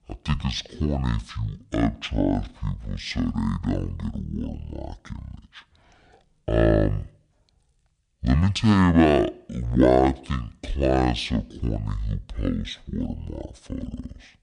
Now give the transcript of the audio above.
I think it's corny if you upcharge people so they don't get a watermark image um let me tell you about why I think clients are corny who post watermark photos